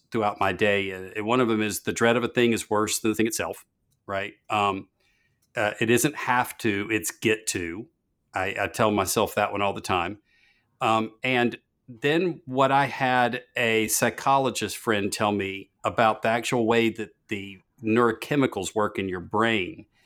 throughout my day. And one of them is the dread of a thing is worse than the thing itself. Right. Um, uh, It isn't have to. It's get to. I, I tell myself that one all the time. Um, And. Then what I had a psychologist friend tell me about the actual way that the neurochemicals work in your brain,